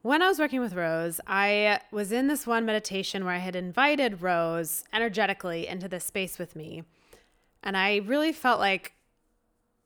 when I was working with Rose, I was in this one meditation where I had invited Rose energetically into this space with me. And I really felt like